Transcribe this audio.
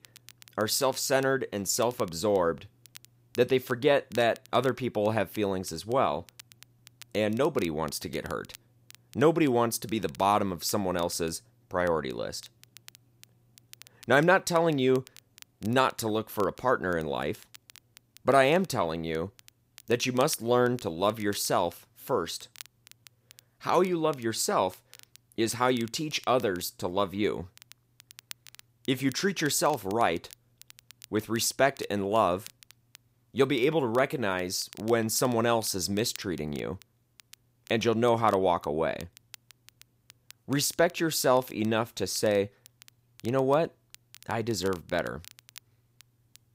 are self centered and self absorbed, that they forget that other people have feelings as well, and nobody wants to get hurt. Nobody wants to be the bottom of someone else's priority list. Now, I'm not telling you not to look for a partner in life, but I am telling you that you must learn to love yourself first. How you love yourself is how you teach others to love you. If you treat yourself right, with respect and love, you'll be able to recognize when someone else is mistreating you, and you'll know how to walk away. Respect yourself enough to say, you know what, I deserve better,